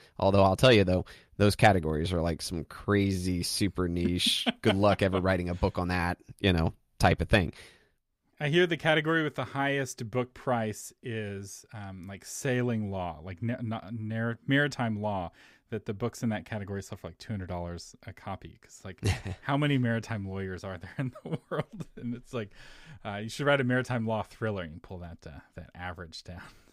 Although I'll tell you though, those categories are like some crazy super niche good luck ever writing a book on that, you know, type of thing. I hear the category with the highest book price is um, like sailing law, like na- na- maritime law, that the books in that category sell for like two hundred dollars a copy. Because like, how many maritime lawyers are there in the world? And it's like, uh, you should write a maritime law thriller and you pull that uh, that average down.